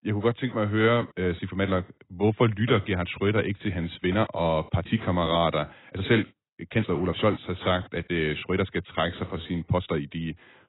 Jeg kunne godt tænke mig at høre, Sigfrid Madlock. hvorfor lytter Gerhard Schröder ikke til hans venner og partikammerater? Altså selv kansler Olaf Scholz har sagt, at Schröder skal trække sig fra sine poster i de